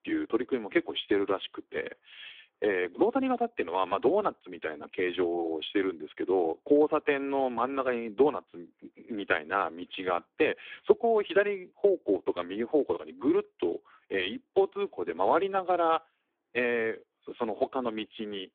ていう取り組みも結構してるらしくてーロータリー型っていうのはまあドーナッツみたいな形状をしてるんですけど交差点の真ん中にドーナッツみたいな道があってそこを左方向とか右方向とかにぐるっと一方通行で回りながらその他の道に。